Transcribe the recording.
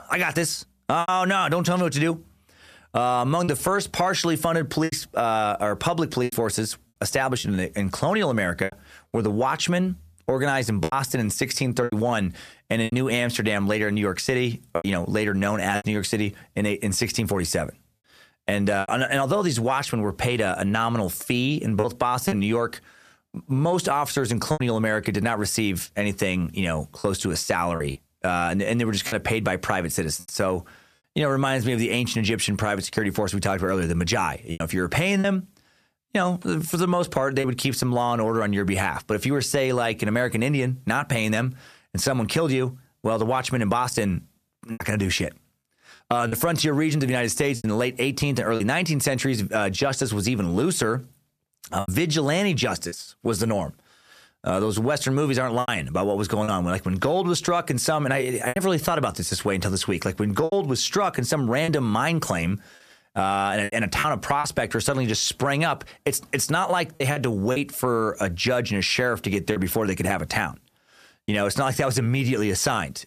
I got this. Oh uh, no, don't tell me what to do. Uh, among the first partially funded police uh, or public police forces established in, the, in colonial America, were the Watchmen organized in Boston in 1631, and in New Amsterdam later in New York City, or, you know, later known as New York City in, a, in 1647, and uh, and although these Watchmen were paid a, a nominal fee in both Boston and New York, most officers in colonial America did not receive anything, you know, close to a salary, uh, and, and they were just kind of paid by private citizens. So, you know, it reminds me of the ancient Egyptian private security force we talked about earlier, the Magi. You know, if you were paying them. You know, for the most part, they would keep some law and order on your behalf. But if you were, say, like an American Indian, not paying them, and someone killed you, well, the watchman in Boston, not going to do shit. Uh, in the frontier regions of the United States in the late 18th and early 19th centuries, uh, justice was even looser. Uh, vigilante justice was the norm. Uh, those Western movies aren't lying about what was going on. Like when gold was struck in some, and I, I never really thought about this this way until this week, like when gold was struck in some random mine claim. Uh, and, a, and a town of prospector suddenly just sprang up. It's, it's not like they had to wait for a judge and a sheriff to get there before they could have a town. You know, it's not like that was immediately assigned.